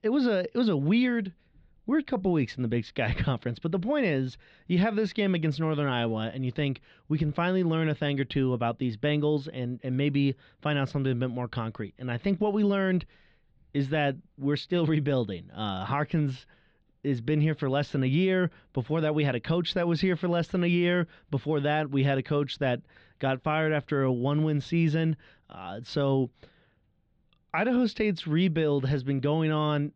it was a it was a weird. We're a couple weeks in the Big Sky Conference, but the point is, you have this game against Northern Iowa, and you think we can finally learn a thing or two about these Bengals, and and maybe find out something a bit more concrete. And I think what we learned is that we're still rebuilding. Uh, Harkins has been here for less than a year. Before that, we had a coach that was here for less than a year. Before that, we had a coach that got fired after a one-win season. Uh, so Idaho State's rebuild has been going on.